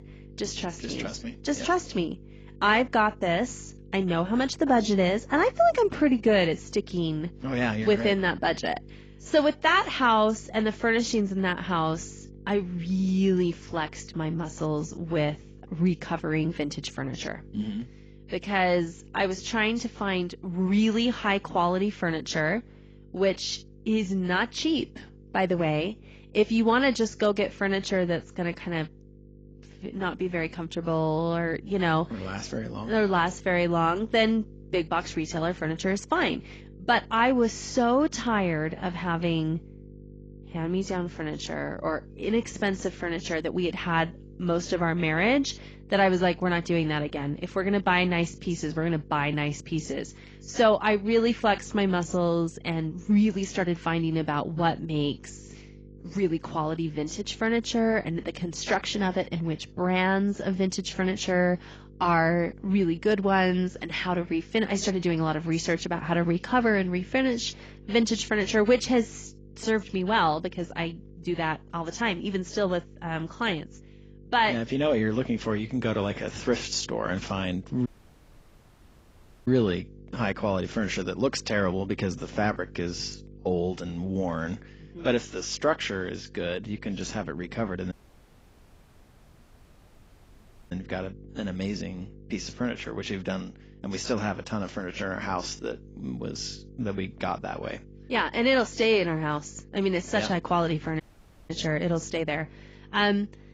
just trust just me. Just trust me. Just yeah. trust me. I've got this. I know how much the budget is, and I feel like I'm pretty good at sticking oh, yeah, within great. that budget. So, with that house and the furnishings in that house, I really flexed my muscles with recovering vintage furniture mm-hmm. because I was trying to find really high quality furniture, which is not cheap, by the way. If you want to just go get furniture that's going to kind of not be very comfortable or you know or last very long or last very long then big box retailer furniture is fine but i was so tired of having hand me down furniture or inexpensive furniture that we had had most of our marriage that i was like we're not doing that again if we're going to buy nice pieces we're going to buy nice pieces so i really flexed my muscles and really started finding about what makes Really quality vintage furniture and the construction of it, and which brands of vintage furniture are really good ones, and how to refin. I started doing a lot of research about how to recover and refinish vintage furniture, which has served me well because I do that all the time, even still with um, clients. But yeah, if you know what you're looking for, you can go to like a thrift store and find really high quality furniture that looks terrible because the fabric is old and worn mm-hmm. but if the structure is good you can just have it recovered and then you've got a, an amazing piece of furniture which you've done and we still have a ton of furniture in our house that was that we got that way yeah and it'll stay in our house i mean it's such yeah. high quality furniture it'll stay there um